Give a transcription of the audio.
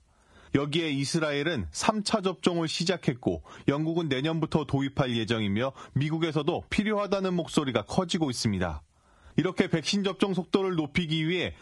여기에 이스라엘은 3차 접종을 시작했고 영국은 내년부터 도입할 예정이며 미국에서도 필요하다는 목소리가 커지고 있습니다. 이렇게 백신 접종 속도를 높이기 위해